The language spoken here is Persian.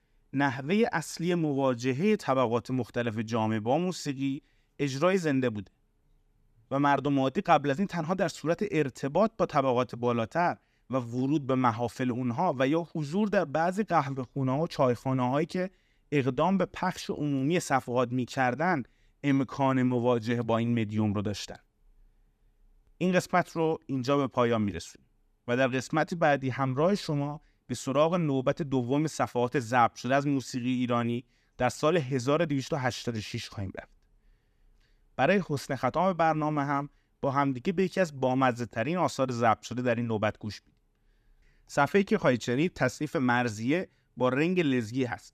نحوه اصلی مواجهه طبقات مختلف جامعه با موسیقی اجرای زنده بود و مردم عادی قبل از این تنها در صورت ارتباط با طبقات بالاتر و ورود به محافل اونها و یا حضور در بعضی قهوه خونه ها و چایفانه هایی که اقدام به پخش عمومی صفحات می کردن امکان مواجهه با این مدیوم رو داشتن این قسمت رو اینجا به پایان می رسود. و در قسمت بعدی همراه شما به سراغ نوبت دوم صفحات ضبط شده از موسیقی ایرانی در سال 1286 خواهیم رفت برای حسن خطام برنامه هم با همدیگه به یکی از بامزه آثار ضبط شده در این نوبت گوش بید. صفحه ای که خواهید چنید تصریف مرزیه با رنگ لزگی هست.